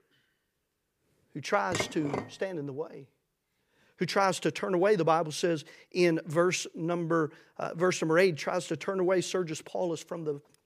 who tries to stand in the way who tries to turn away? The Bible says in verse number, uh, verse number eight, tries to turn away Sergius Paulus from the